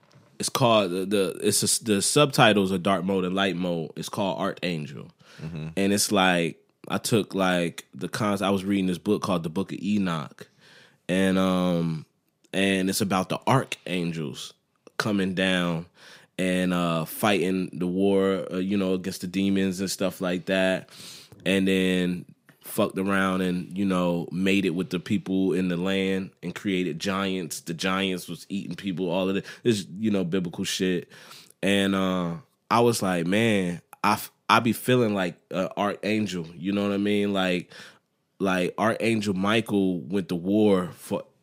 it's called the it's a, the subtitles of dark mode and light mode. It's called Art Angel, mm-hmm. and it's like I took like the cons. I was reading this book called The Book of Enoch. And um, and it's about the archangels coming down and uh, fighting the war, uh, you know, against the demons and stuff like that. And then fucked around and you know made it with the people in the land and created giants. The giants was eating people, all of This you know biblical shit. And uh, I was like, man, I f- I be feeling like an archangel. You know what I mean, like like Archangel Michael went to war for